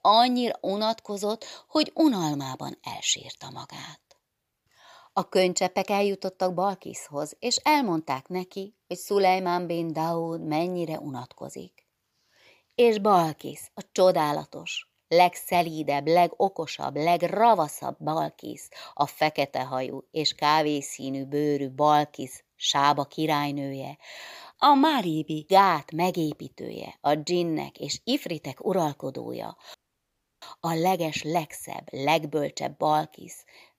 annyira unatkozott, hogy unalmában elsírta magát. A könycsepek eljutottak Balkiszhoz, és elmondták neki, hogy Szulajmán Daud mennyire unatkozik. És Balkisz, a csodálatos, legszelídebb, legokosabb, legravaszabb Balkisz, a fekete hajú és kávészínű bőrű Balkisz, sába királynője, a máríbi gát megépítője, a dzsinnek és ifritek uralkodója, a leges, legszebb, legbölcsebb Balkisz